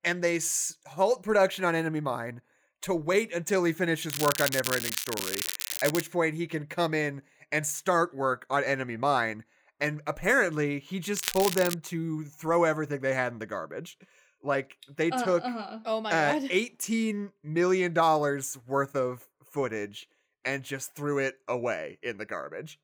and they halt production on enemy mine to wait until he finishes work on never ending story, at which point he can come in and start work on enemy mine. And apparently he just told them to throw everything they had in the garbage. Like they uh-huh. took uh-huh. oh my uh, God. $18 million worth of footage and just threw it away in the garbage.